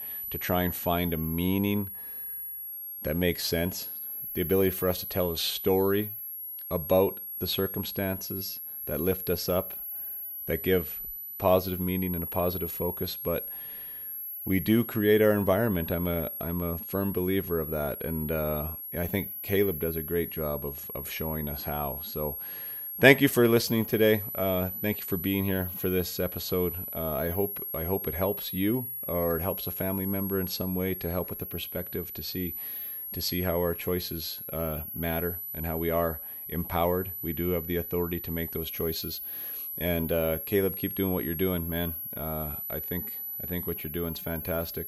to try and find a meaning that makes sense. The ability for us to tell a story about the circumstances that lift us up, that give positive meaning and a positive focus. But we do create our environment. I'm a I'm a firm believer of that, and uh, I think Caleb does a great job of, of showing us how. So, thank you for listening today. Uh, thank you for being here for this episode. Uh, I hope I hope it helps you or it helps a family member in some way to help with the perspective to see to see how our choices uh, matter and how we are empowered. We do have the authority to make those choices. And uh, Caleb, keep doing what you're doing, man. Uh, I think. I think what you're doing is fantastic.